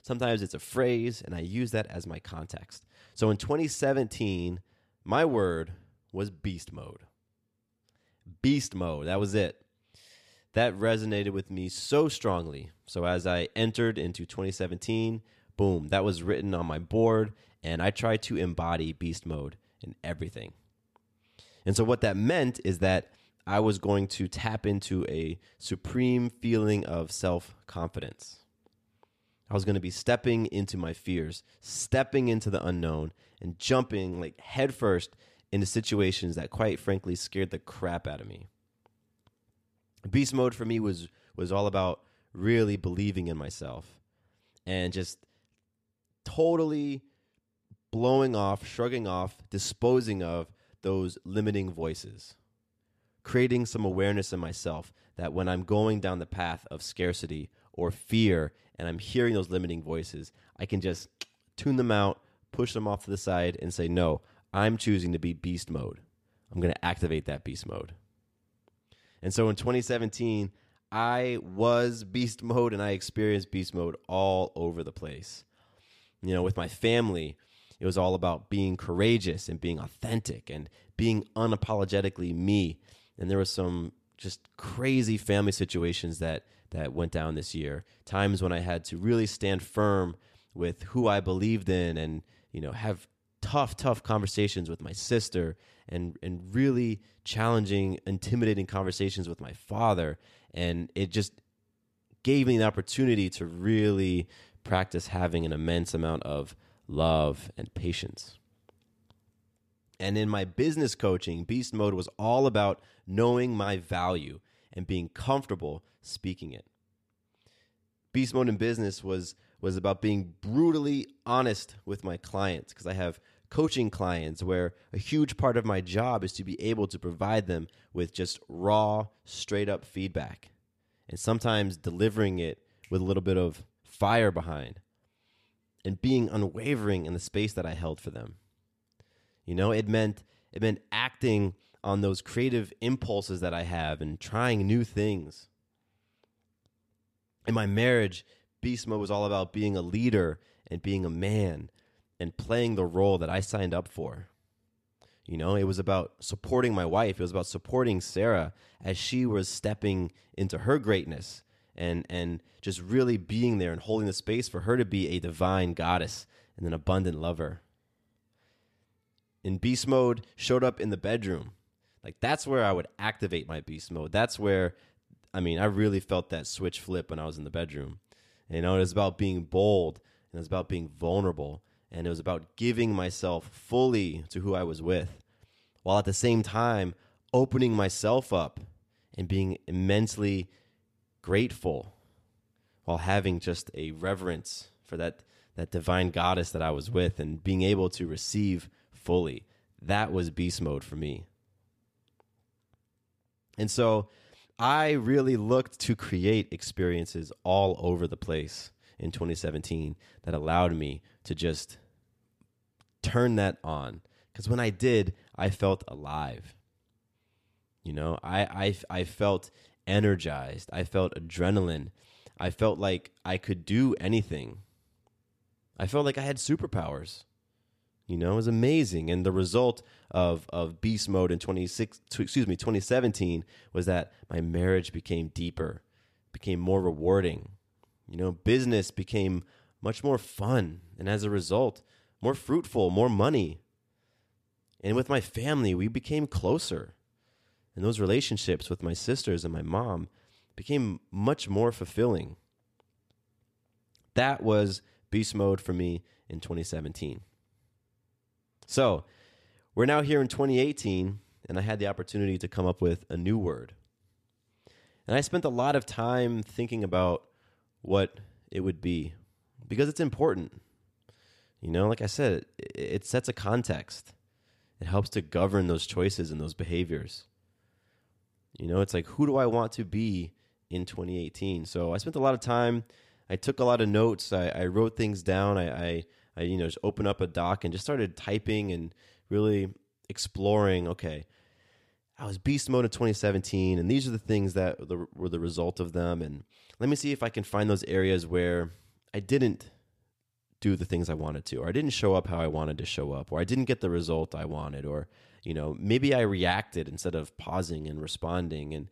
Sometimes it's a phrase, and I use that as my context. So, in 2017, my word was beast mode. Beast mode. That was it that resonated with me so strongly so as i entered into 2017 boom that was written on my board and i tried to embody beast mode in everything and so what that meant is that i was going to tap into a supreme feeling of self-confidence i was going to be stepping into my fears stepping into the unknown and jumping like headfirst into situations that quite frankly scared the crap out of me Beast mode for me was, was all about really believing in myself and just totally blowing off, shrugging off, disposing of those limiting voices, creating some awareness in myself that when I'm going down the path of scarcity or fear and I'm hearing those limiting voices, I can just tune them out, push them off to the side, and say, No, I'm choosing to be beast mode. I'm going to activate that beast mode and so in 2017 i was beast mode and i experienced beast mode all over the place you know with my family it was all about being courageous and being authentic and being unapologetically me and there was some just crazy family situations that that went down this year times when i had to really stand firm with who i believed in and you know have tough tough conversations with my sister and and really challenging intimidating conversations with my father and it just gave me the opportunity to really practice having an immense amount of love and patience and in my business coaching beast mode was all about knowing my value and being comfortable speaking it beast mode in business was was about being brutally honest with my clients because I have coaching clients where a huge part of my job is to be able to provide them with just raw, straight up feedback and sometimes delivering it with a little bit of fire behind and being unwavering in the space that I held for them. You know, it meant, it meant acting on those creative impulses that I have and trying new things. In my marriage, Beast mode was all about being a leader and being a man and playing the role that I signed up for. You know, it was about supporting my wife. It was about supporting Sarah as she was stepping into her greatness and, and just really being there and holding the space for her to be a divine goddess and an abundant lover. In beast mode, showed up in the bedroom. Like, that's where I would activate my beast mode. That's where, I mean, I really felt that switch flip when I was in the bedroom. You know, it was about being bold and it was about being vulnerable and it was about giving myself fully to who I was with while at the same time opening myself up and being immensely grateful while having just a reverence for that, that divine goddess that I was with and being able to receive fully. That was beast mode for me. And so. I really looked to create experiences all over the place in 2017 that allowed me to just turn that on. Because when I did, I felt alive. You know, I, I, I felt energized. I felt adrenaline. I felt like I could do anything, I felt like I had superpowers. You know, it was amazing. And the result of of Beast Mode in twenty six excuse me, twenty seventeen was that my marriage became deeper, became more rewarding. You know, business became much more fun and as a result, more fruitful, more money. And with my family, we became closer. And those relationships with my sisters and my mom became much more fulfilling. That was Beast Mode for me in twenty seventeen. So, we're now here in 2018, and I had the opportunity to come up with a new word. And I spent a lot of time thinking about what it would be because it's important. You know, like I said, it sets a context, it helps to govern those choices and those behaviors. You know, it's like, who do I want to be in 2018? So, I spent a lot of time. I took a lot of notes. I, I wrote things down. I, I, I, you know, just opened up a doc and just started typing and really exploring. Okay. I was beast mode in 2017, and these are the things that were the result of them. And let me see if I can find those areas where I didn't do the things i wanted to or i didn't show up how i wanted to show up or i didn't get the result i wanted or you know maybe i reacted instead of pausing and responding and